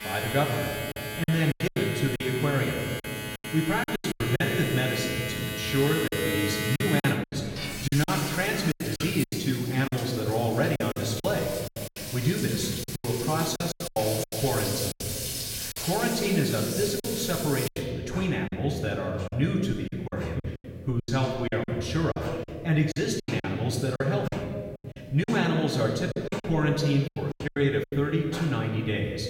by the government, and then given to the aquarium. We practice preventative medicine to ensure that these new animals do not transmit disease to animals that are already on display. We do this through a process called quarantine. Quarantine is a physical separation between animals that are new to the aquarium, whose health we are unsure of, and existing animals that are healthy. New animals are typically quarantined for a period of 30 to 90 days,